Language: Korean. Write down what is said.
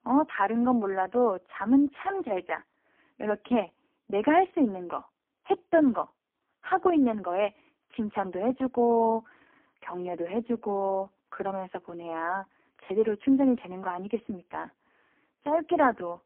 어, 다른 건 몰라도 잠은 참잘 자. 이렇게 내가 할수 있는 거, 했던 거, 하고 있는 거에 칭찬도 해주고 격려도 해주고 그러면서 보내야 제대로 충전이 되는 거 아니겠습니까? 짧기라도